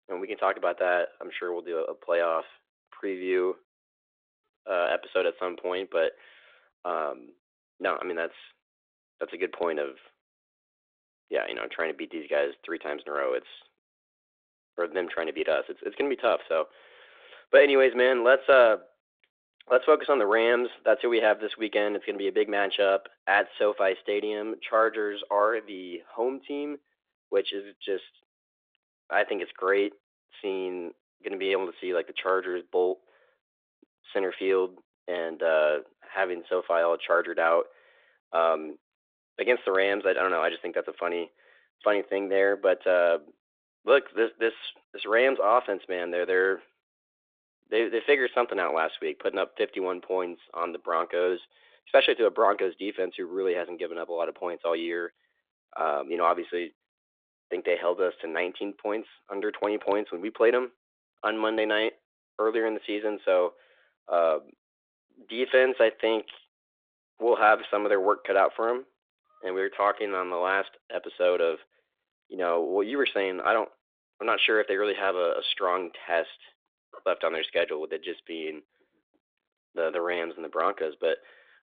and we can talk about that. I'm sure we'll do a playoff preview uh, episode at some point. But um, no, I mean that's that's a good point. Of yeah, you know, trying to beat these guys three times in a row, it's or them trying to beat us. It's it's going to be tough. So, but anyways, man, let's. uh Let's focus on the Rams. That's who we have this weekend. It's gonna be a big matchup at SoFi Stadium. Chargers are the home team, which is just I think it's great seeing gonna be able to see like the Chargers bolt center field and uh, having SoFi all chargered out. Um, against the Rams, I, I don't know. I just think that's a funny, funny thing there. But uh, look, this this this Rams offense, man, they're they're they they figured something out last week, putting up 51 points on the Broncos, especially to a Broncos defense who really hasn't given up a lot of points all year. Um, you know, obviously, I think they held us to 19 points, under 20 points when we played them on Monday night earlier in the season. So, uh, defense, I think, will have some of their work cut out for them. And we were talking on the last episode of, you know, what you were saying. I don't, I'm not sure if they really have a, a strong test. Left on their schedule, with it just being the, the Rams and the Broncos, but